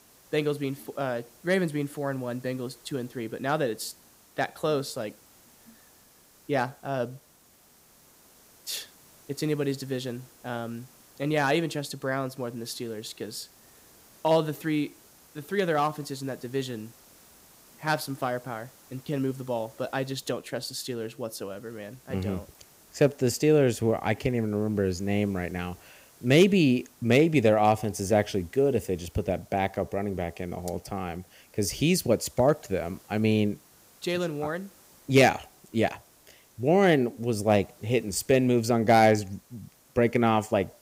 bengals being uh ravens being 4 and 1 bengals 2 and 3 but now that it's that close like yeah uh it's anybody's division um and yeah i even trust the browns more than the steelers cuz all the three the three other offenses in that division have some firepower can move the ball but I just don't trust the Steelers whatsoever man I mm-hmm. don't except the Steelers who are, I can't even remember his name right now maybe maybe their offense is actually good if they just put that backup running back in the whole time cuz he's what sparked them I mean Jalen Warren yeah yeah Warren was like hitting spin moves on guys breaking off like